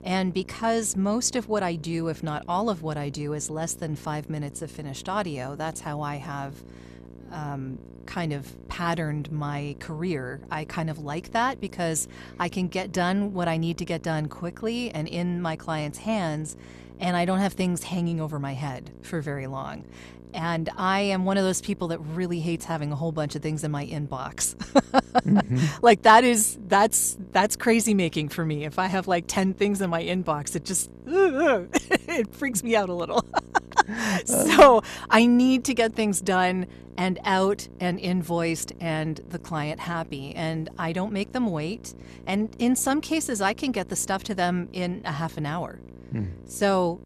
And because most of what I do, if not all of what I do, is less than five minutes of finished audio, that's how I have um, kind of patterned my career. I kind of like that because I can get done what I need to get done quickly and in my clients' hands, and I don't have things hanging over my head for very long. And I am one of those people that really hates having a whole bunch of things in my inbox. mm-hmm. Like that is that's, that's crazy making for me. If I have like ten things in my inbox, it just uh, it freaks me out a little. uh-huh. So I need to get things done and out and invoiced and the client happy. And I don't make them wait. And in some cases, I can get the stuff to them in a half an hour. Mm. So